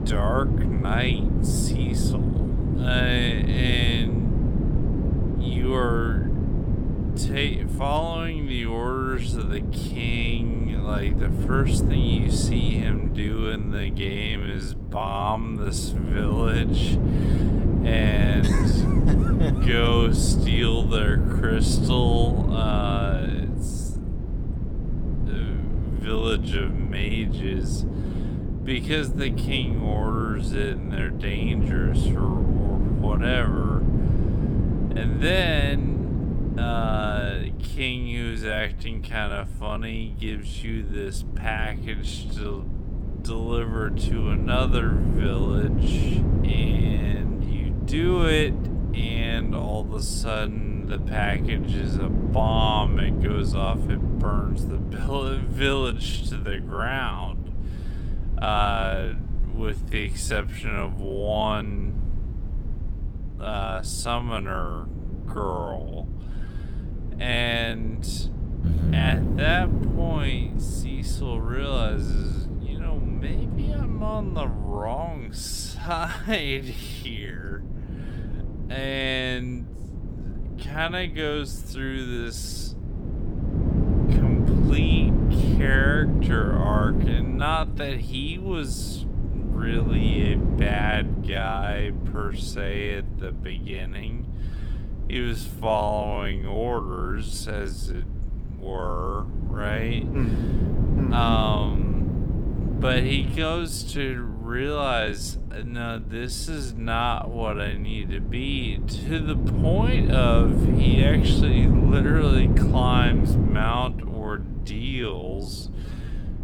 Dark Knight Cecil uh, and you are Ta- following the orders of the king, like the first thing you see him do in the game is bomb this village and go steal their crystal. Uh, it's a village of mages, because the king orders it and they're dangerous or, or whatever. and then uh, the king who's acting kind of funny gives you this package to deliver to another village, and you do it, and all of a sudden the package is a bomb. it goes off. it burns the village to the ground, uh, with the exception of one uh, summoner girl. And mm-hmm. at that point Cecil realizes, you know maybe I'm on the wrong side here and kind of goes through this complete character arc and not that he was really a bad guy per se at the beginning he was following orders as it were right mm-hmm. um but he goes to realize no this is not what I need to be to the point of he actually literally climbs Mount ordeals